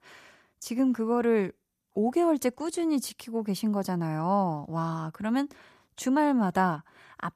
지금 그거를 5개월째 꾸준히 지키고 계신 거잖아요. 와, 그러면 주말마다